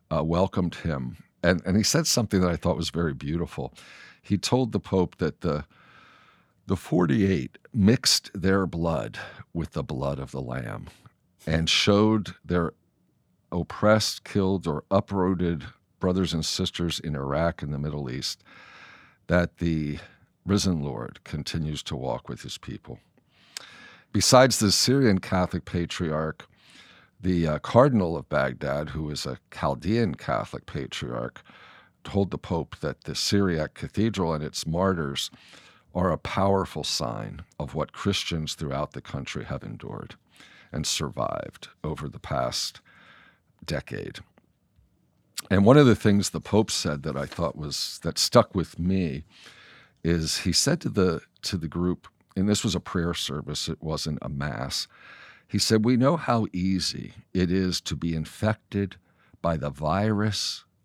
uh, welcomed him. And, and he said something that I thought was very beautiful. He told the Pope that the, the 48 mixed their blood with the blood of the Lamb and showed their oppressed, killed, or uprooted brothers and sisters in Iraq and the Middle East that the risen lord continues to walk with his people besides the syrian catholic patriarch the uh, cardinal of baghdad who is a chaldean catholic patriarch told the pope that the syriac cathedral and its martyrs are a powerful sign of what christians throughout the country have endured and survived over the past decade and one of the things the pope said that i thought was that stuck with me is he said to the to the group and this was a prayer service it wasn't a mass he said we know how easy it is to be infected by the virus